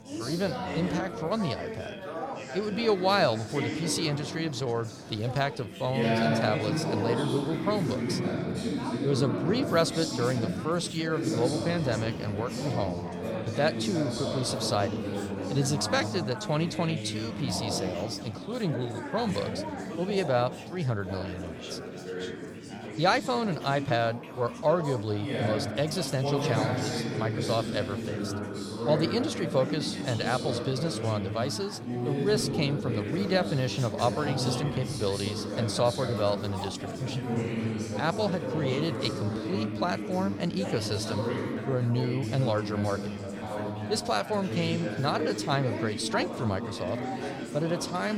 or even impact from the iPad. It would be a while before the PC industry absorbed the impact of phones and tablets and later Google Chromebooks. There was a brief respite during the first year of the global pandemic and work from home, but that too quickly subsided. It is expected that 2022 PC sales, including Google Chromebooks, will be about 300 million units. The iPhone and iPad were arguably the most existential challenges Microsoft ever faced. While the industry focus and Apple's business were on devices, the risk came from the redefinition of operating system capabilities and software development and distribution. Apple had created a complete platform and ecosystem for a new and larger market. This platform came not at a time of great strength for Microsoft, but at a